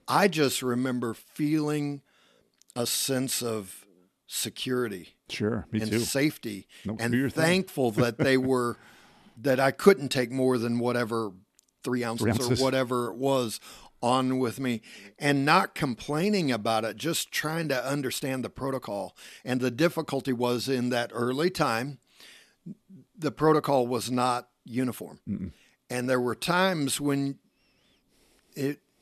I just remember feeling a sense of security. Sure. Me and too. safety. No and thankful thing. that they were that I couldn't take more than whatever three ounces, three ounces. or whatever it was. On with me and not complaining about it, just trying to understand the protocol. And the difficulty was in that early time, the protocol was not uniform. Mm-mm. And there were times when it,